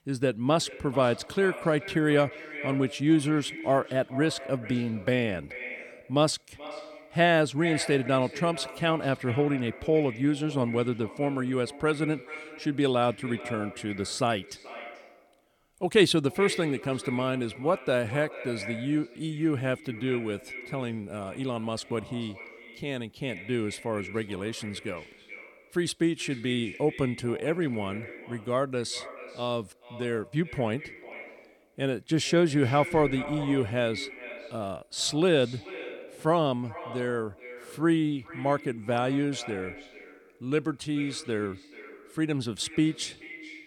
is that Musk provides clear criteria. On which users are at risk of being banned. Musk has reinstated Donald Trump's account after holding a poll of users on whether the former US president should be allowed to return to the site. Okay, so the first thing that comes to mind is what the heck does the EU have to do with telling uh, Elon Musk what he can and can't do as far as regulations go? Free speech should be open to everyone, regardless of their viewpoint. And it just shows you how far the EU has uh, slid from their free market values, their liberties, their freedoms of speech